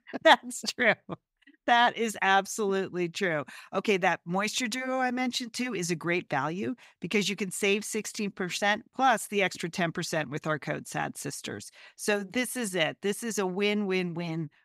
That's, that's true. That is absolutely true. Okay, that moisture duo I mentioned too is a great value because you can save 16% plus the extra 10% with our code SAD SISTERS. So this is it. This is a win-win-win